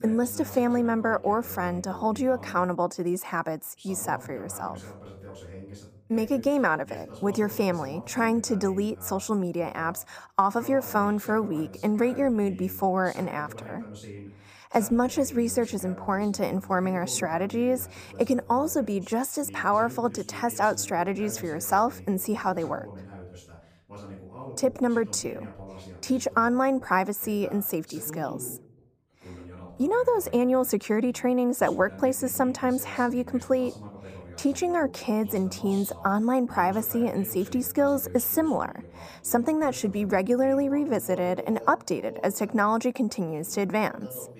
Enlist a family member or friend to hold you accountable to these habits you set for yourself. Make a game out of it with your family trying to delete social media apps off of your phone for a week and rate your mood before and after. As much as research is important to informing our strategies, it can also be just as powerful to test out strategies for yourself and see how they work. Tip number two Teach online privacy and safety skills. You know those annual security trainings that workplaces sometimes have you complete? Teaching our kids and teens online privacy and safety skills is similar, something that should be regularly revisited and updated as technology continues to advance.